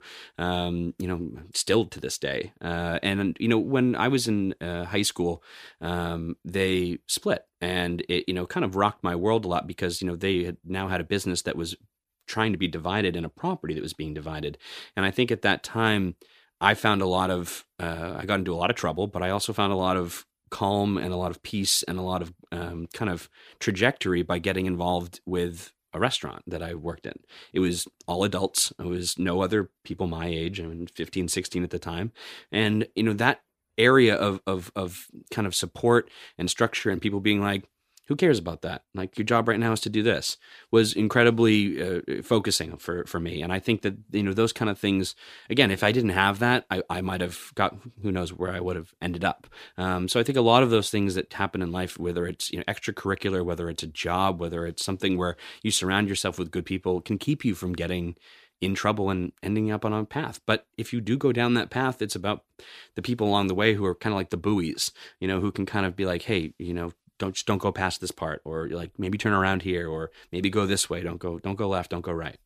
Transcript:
you know still to this day. Uh, and you know, when I was in uh, high school, um, they split, and it you know kind of rocked my world a lot because you know they had now had a business that was trying to be divided and a property that was being divided. And I think at that time. I found a lot of uh, I got into a lot of trouble but I also found a lot of calm and a lot of peace and a lot of um, kind of trajectory by getting involved with a restaurant that I worked in. It was all adults. It was no other people my age I and mean, 15, 16 at the time. And you know that area of of of kind of support and structure and people being like who cares about that? Like, your job right now is to do this, was incredibly uh, focusing for, for me. And I think that, you know, those kind of things, again, if I didn't have that, I, I might have got, who knows where I would have ended up. Um, so I think a lot of those things that happen in life, whether it's you know, extracurricular, whether it's a job, whether it's something where you surround yourself with good people, can keep you from getting in trouble and ending up on a path. But if you do go down that path, it's about the people along the way who are kind of like the buoys, you know, who can kind of be like, hey, you know, don't just don't go past this part or like maybe turn around here or maybe go this way don't go don't go left don't go right